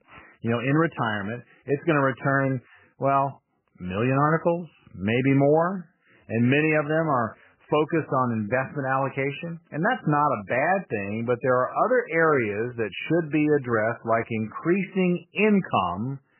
you know in retirement it's going to return well a million articles maybe more and many of them are focused on investment allocation and that's not a bad thing but there are other areas that should be addressed like increasing income